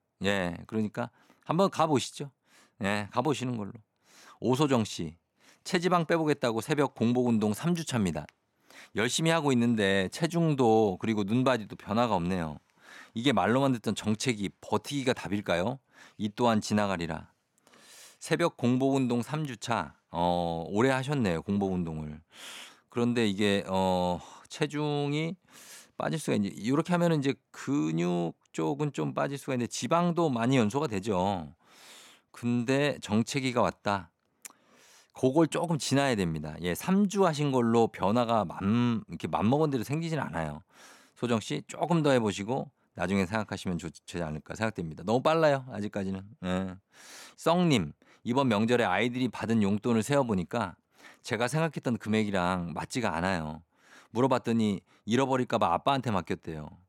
예, 그러니까 한번 가보시죠. 예, 가보시는 걸로. 오소정 씨, 체지방 빼보겠다고 새벽 공복운동 3주차입니다. 열심히 하고 있는데, 체중도 그리고 눈바디도 변화가 없네요. 이게 말로만 듣던 정책이 버티기가 답일까요? 이 또한 지나가리라. 새벽 공복 운동 3주 차, 어, 오래 하셨네요, 공복 운동을. 그런데 이게, 어, 체중이 빠질 수가 있는데, 이렇게 하면은 이제 근육 쪽은 좀 빠질 수가 있는데, 지방도 많이 연소가 되죠. 근데 정체기가 왔다. 그걸 조금 지나야 됩니다. 예, 3주 하신 걸로 변화가 맘, 이렇게 맘먹은 대로 생기지는 않아요. 소정씨, 조금 더 해보시고. 나중에 생각하시면 좋지 않을까 생각됩니다. 너무 빨라요, 아직까지는. 썩님, 이번 명절에 아이들이 받은 용돈을 세어보니까 제가 생각했던 금액이랑 맞지가 않아요. 물어봤더니 잃어버릴까봐 아빠한테 맡겼대요.